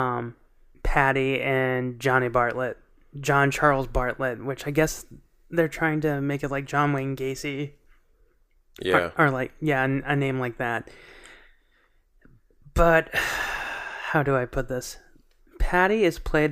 patty and johnny bartlett john charles bartlett which i guess they're trying to make it like john wayne gacy yeah or, or like yeah a name like that but how do I put this? Patty is